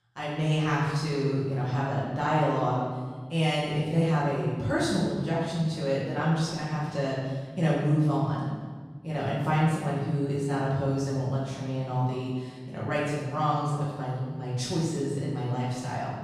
I may have to you know have that dialogue and if they have a personal objection to it then I'm just going to have to you know move on you know and find someone who is not opposed and won't lecture me and all the you know rights and wrongs of my my choices in my lifestyle